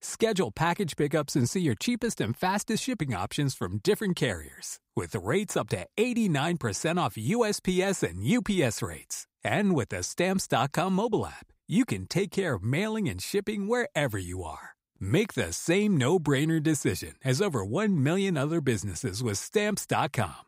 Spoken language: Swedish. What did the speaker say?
Schedule package pickups and see your cheapest and fastest shipping options from different carriers with rates up to 89% off USPS and UPS rates. And with the stamps.com mobile app, you can take care of mailing and shipping wherever you are. Make the same no-brainer decision as over 1 million other businesses with stamps.com.